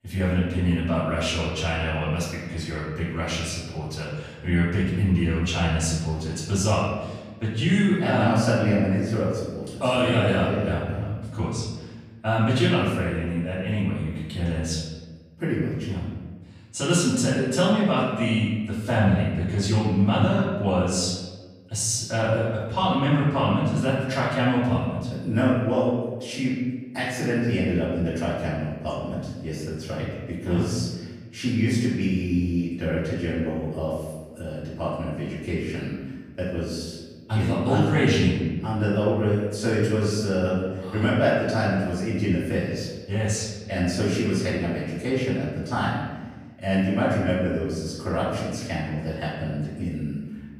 if you have an opinion about Russia or China, well, it must be because you're a big Russia supporter or you're a big India or China supporter. It's bizarre. But you and um, now suddenly I'm an Israel supporter. Oh so yeah, yeah, or, yeah, yeah, yeah. yeah. yeah. Oh, of course, mm. um, but you're not afraid of any of that anyway. You could care less. Pretty much, yeah. So, listen. T- tell me about the the family because your mother was a, a, a parli- member of parliament. Is that the Tricameral Parliament? No. Well, she accidentally ended up in the Tricameral Parliament. Yes, that's right because mm. she used to be Director General of uh, Department of Education. That was under in, the old un- regime. Under the old regime. So it was. Um, oh. Remember, at the time, it was Indian Affairs. Yes. And so she was heading up education at the time, and you might remember there was this corruption scandal that happened in,